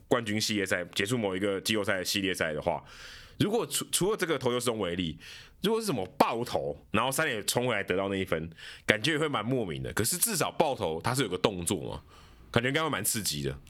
冠军系列赛，结束某一个季后赛系列赛的话，如果除除了这个投球时钟为例，如果是什么爆头，然后三垒冲回来得到那一分，感觉也会蛮莫名的。可是至少爆头它是有个动作嘛，感觉应该会蛮刺激的